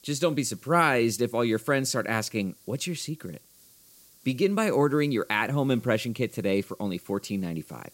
just don't be surprised if all your friends start asking what's your secret begin by ordering your at-home impression kit today for only